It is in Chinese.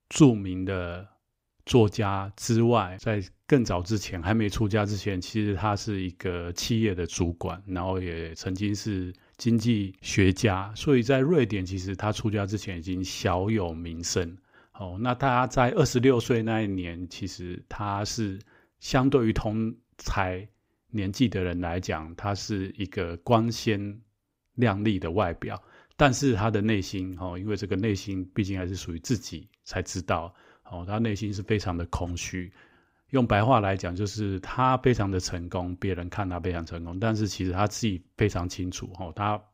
著名的。作家之外，在更早之前，还没出家之前，其实他是一个企业的主管，然后也曾经是经济学家。所以在瑞典，其实他出家之前已经小有名声。哦，那他在二十六岁那一年，其实他是相对于同才年纪的人来讲，他是一个光鲜亮丽的外表，但是他的内心，哦，因为这个内心毕竟还是属于自己才知道。哦，他内心是非常的空虚，用白话来讲，就是他非常的成功，别人看他非常成功，但是其实他自己非常清楚，哦，他